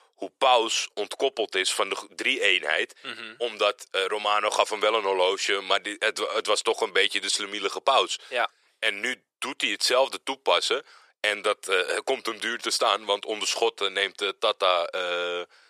Hoe paus ontkoppeld is van de drie-eenheid. Mm-hmm. Omdat uh, Romano gaf hem wel een horloge. Maar die, het, het was toch een beetje de slimmielige paus. Ja. En nu doet hij hetzelfde toepassen. En dat uh, komt hem duur te staan. Want onder schot neemt uh, Tata uh,